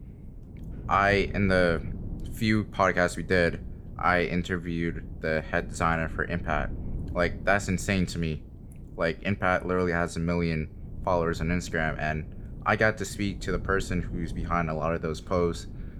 I in the few podcasts we did, I interviewed the head designer for Impact. Like that's insane to me. Like Impact literally has a million followers on Instagram, and I got to speak to the person who's behind a lot of those posts.